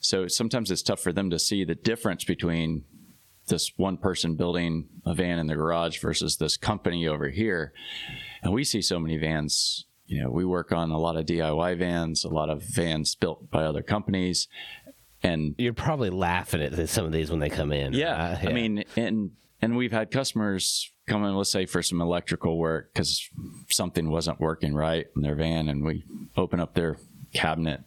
So sometimes it's tough for them to see the difference between this one person building a van in the garage versus this company over here. And we see so many vans, you know, we work on a lot of DIY vans, a lot of vans built by other companies. And you're probably laughing at some of these when they come in. Yeah. Right? yeah. I mean, and and we've had customers come in, let's say for some electrical work, because Something wasn't working right in their van, and we open up their cabinet.